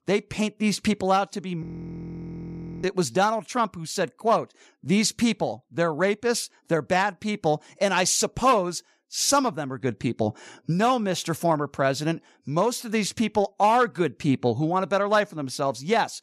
they paint these people out to be murderers it was donald trump who said quote these people they're rapists they're bad people and i suppose some of them are good people. No, Mr. former president. Most of these people are good people who want a better life for themselves. Yes,